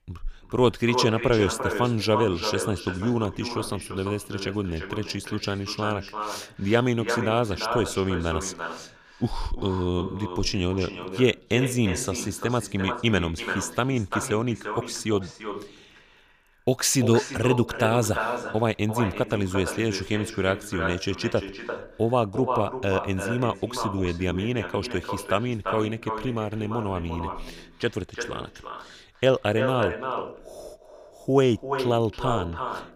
Prvo otkriće je napravio Stefan Javel 16. juna 1893. godine. Treći slučajni šlanak. Dijamin oksidaza. Što je s ovim danas? uh, di počinje je enzim sa sistematskim imenom histamin, kiseonik, oksidoreduktaza. Ovaj enzim katalizuje sljedeću hemijsku reakciju, neće je čitat. Ova grupa uh, enzima oksiduje diamine kao što je histamin, kao i neke primarne monoamine. Četvrti članak. L-arenal hu, Huetlalpan.